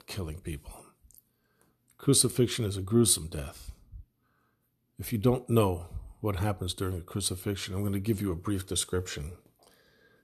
killing people. Crucifixion is a gruesome death. If you don't know what happens during a crucifixion, I'm going to give you a brief description.